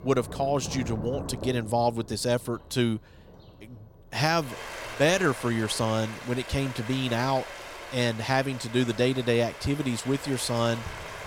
would have caused you to want to get involved with this effort to have better for your son when it came to being out and having to do the day to day activities with your son.